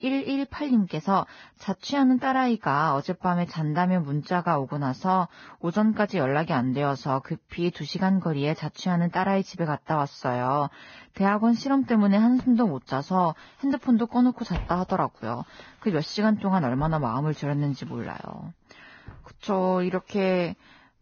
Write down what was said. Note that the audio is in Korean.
6118님께서 자취하는 딸아이가 어젯밤에 잔다며 문자가 오고 나서 오전까지 연락이 안 되어서 급히 두 시간 거리에 자취하는 딸아이 집에 갔다 왔어요. 대학원 실험 때문에 한숨도 못 자서 핸드폰도 꺼놓고 잤다 하더라고요. 그몇 시간 동안 얼마나 마음을 졸였는지 몰라요. 그렇죠? 이렇게